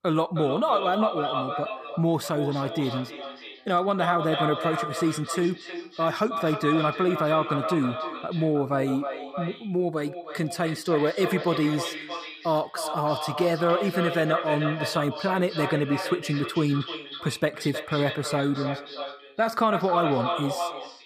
a lot more. Not well, not a lot more, but more so than I did. And you know, I wonder how they're gonna approach it for season two. I hope they do, and I believe they are gonna do like more of a more of a contained story where everybody's arcs are together. Even if they're not on the same planet, they're gonna be switching between perspectives per episode and that's kind of what I want is